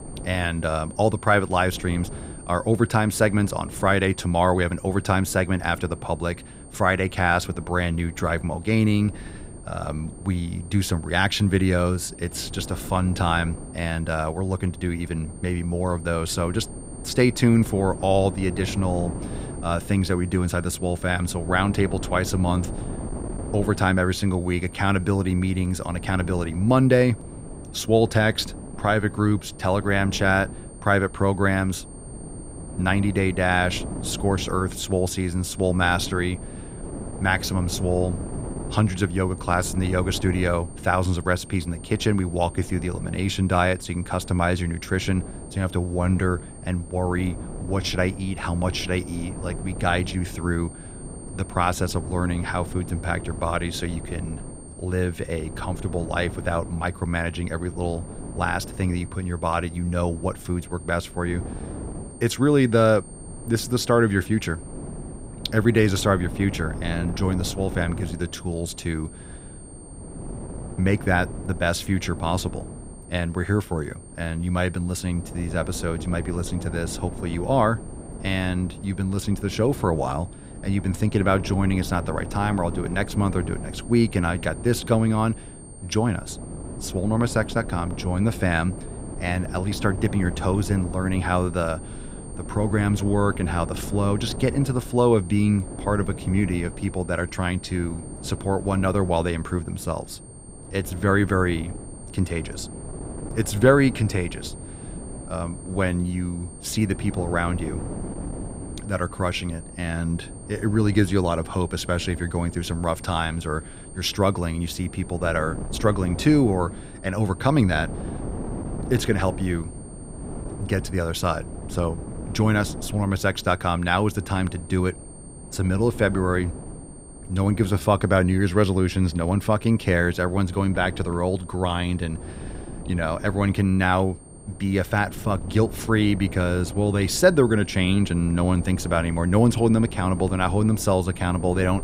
And um, all the private live streams are overtime segments on Friday. Tomorrow, we have an overtime segment after the public Friday cast with the brand new Drive Mo Gaining. Um, we do some reaction videos. It's just a fun time. And uh, we're looking to do even maybe more of those. So just stay tuned for all the additional uh, things that we do inside the Swole Fam. So, roundtable twice a month, overtime every single week, accountability meetings on Accountability Monday. Swole text, private groups, telegram chat, private programs, 90 day dash, scorched earth, swole season, swole mastery, maximum swole, hundreds of yoga classes in the yoga studio, thousands of recipes in the kitchen. We walk you through the elimination diet so you can customize your nutrition. So you don't have to wonder and worry what should I eat? How much should I eat? Like we guide you through the process of learning how foods impact your body so you can live a comfortable life without micromanaging every little last thing that you put in your body. You know what foods work best for you. It's really the this is the start of your future. Every day is the start of your future. And joining the swole fam gives you the tools to make that the best future possible. And we're here for you. And you might have been listening to these episodes. You might be listening to this. Hopefully you are and you've been listening to the show for a while and you've been thinking about joining, it's not the right time, or I'll do it next month or I'll do it next week, and I got this going on, join us. SwoleNormaSex.com, join the fam and at least start dipping your toes in, learning how the the programs work and how the flow, just get into the flow of being part of a community of people that are trying to support one another while they improve themselves. It's very, very contagious. It's very contagious um, when you see the people around you. That are crushing it. And it really gives you a lot of hope, especially if you're going through some rough times or you're struggling and you see people that are struggling too or and overcoming that. It's going to help you get to the other side. So join us, swarmusx.com. Now is the time to do it. It's the middle of February. No one gives a fuck about New Year's resolutions. No one fucking cares. Everyone's going back to their old grind and, you know, everyone can now be a fat fuck guilt-free because well they said they were going to change and no one thinks about it anymore no one's holding them accountable they're not holding themselves accountable they don't